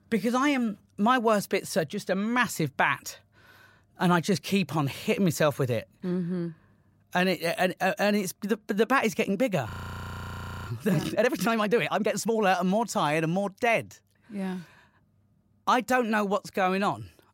because I am my worst bits are just a massive bat, and I just keep on hitting myself with it. Mm-hmm and, it, and, and it's, the, the bat is getting bigger. Yeah. and every time i do it, i'm getting smaller and more tired and more dead. yeah. i don't know what's going on.